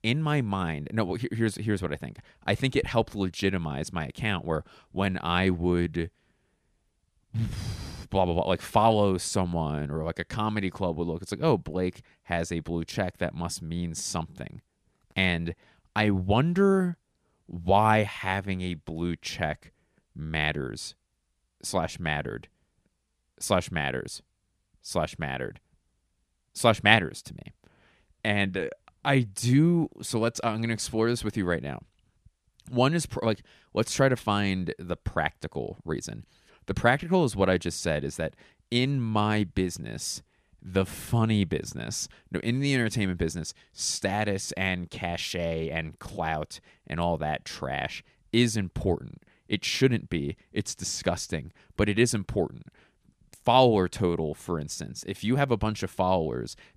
in my mind, no, well, here, here's here's what I think. I think it helped legitimize my account, where when I would, blah blah blah, like follow someone or like a comedy club would look. It's like, oh, Blake has a blue check; that must mean something. And I wonder why having a blue check matters, slash mattered, slash matters, slash mattered slash matters to me. And I do, so let's I'm going to explore this with you right now. One is pr- like let's try to find the practical reason. The practical is what I just said is that in my business, the funny business, you no know, in the entertainment business, status and cachet and clout and all that trash is important. It shouldn't be. It's disgusting, but it is important follower total for instance if you have a bunch of followers